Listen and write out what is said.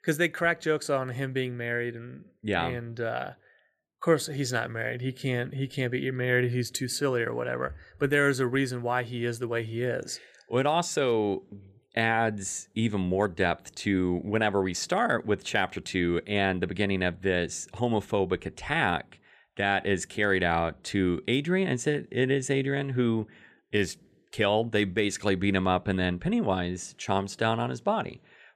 they crack jokes on him being married, and yeah, and uh, of course he's not married. He can't he can't be married. He's too silly or whatever. But there is a reason why he is the way he is. Well, It also adds even more depth to whenever we start with chapter two and the beginning of this homophobic attack that is carried out to Adrian. Is it? It is Adrian who is killed they basically beat him up and then pennywise chomps down on his body